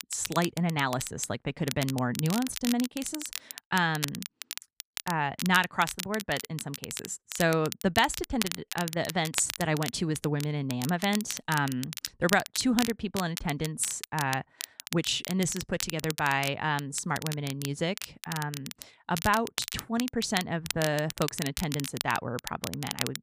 slight in analysis like they could have been more nuanced in many cases um uh not across the board, but in some cases, so the best attended of the events that I went to was the women in nam event um there were about two hundred people in attendance uh which and this is put together by um, smart women in music um, about 20% of the folks in attendance at that were probably men i would